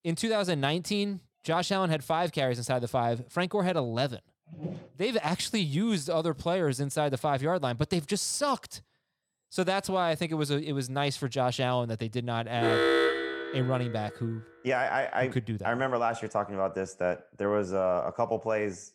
In 2019, Josh Allen had 5 carries inside the five. Frank Gore had 11. They've actually used other players inside the five yard line, but they've just sucked. So that's why I think it was a, it was nice for Josh Allen that they did not add a running back who yeah I, I who could do that. I remember last year talking about this that there was a, a couple plays